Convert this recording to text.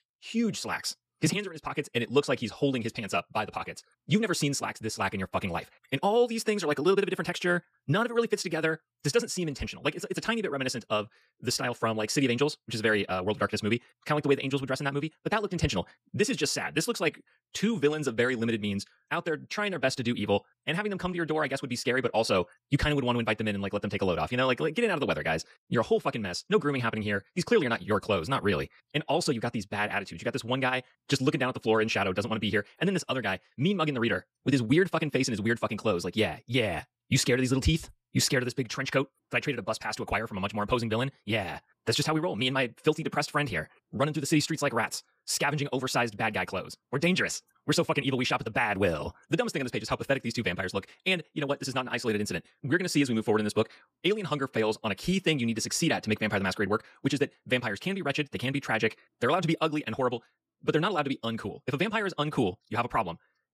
huge slacks. His hands are in his pockets, and it looks like he's holding his pants up by the pockets. You've never seen slacks this slack in your fucking life. And all these things are like a little bit of a different texture. None of it really fits together. This doesn't seem intentional. Like it's a, it's a tiny bit reminiscent of the style from like City of Angels, which is a very uh, World of Darkness movie. Kind of like the way the angels would dress in that movie. But that looked intentional. This is just sad. This looks like two villains of very limited means. Out there trying their best to do evil and having them come to your door, I guess would be scary, but also you kind of would want to invite them in and like let them take a load off, you know? Like, like, get in out of the weather, guys. You're a whole fucking mess. No grooming happening here. These clearly are not your clothes. Not really. And also, you got these bad attitudes. You got this one guy just looking down at the floor in shadow, doesn't want to be here. And then this other guy, mean mugging the reader with his weird fucking face and his weird fucking clothes. Like, yeah, yeah. You scared of these little teeth? You scared of this big trench coat that I traded a bus pass to acquire from a much more imposing villain? Yeah. That's just how we roll. Me and my filthy, depressed friend here, running through the city streets like rats, scavenging oversized bad guy clothes. We're dangerous. We're so fucking evil we shop at the bad will. The dumbest thing on this page is how pathetic these two vampires look. And you know what? This is not an isolated incident. We're gonna see as we move forward in this book. Alien Hunger fails on a key thing you need to succeed at to make Vampire the Masquerade work, which is that vampires can be wretched, they can be tragic, they're allowed to be ugly and horrible, but they're not allowed to be uncool. If a vampire is uncool, you have a problem.